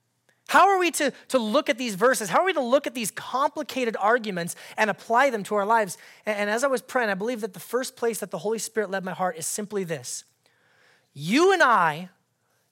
How are we to, to look at these verses? How are we to look at these complicated arguments and apply them to our lives? And, and as I was praying, I believe that the first place that the Holy Spirit led my heart is simply this You and I